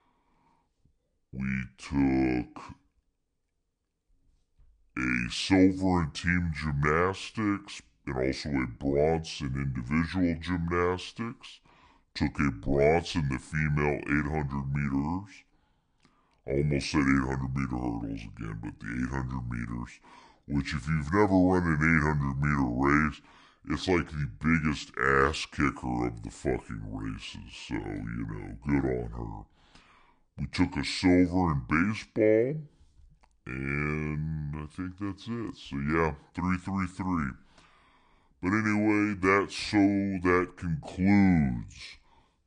We took a silver in team gymnastics and also a bronze in individual gymnastics. Took a bronze in the female 800 meters. I almost said 800 meter hurdles again, but the 800 meters, which if you've never run an 800 meter race, it's like the biggest ass kicker of the fucking races. So, you know, good on her. We took a silver in baseball. And I think that's it. So yeah, three, three, three. But anyway, that's so that concludes